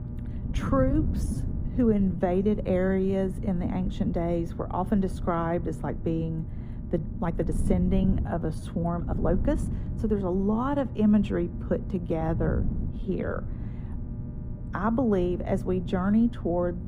troops who invaded areas in the ancient days were often described as like being the like the descending of a swarm of locusts so there's a lot of imagery put together here i believe as we journey toward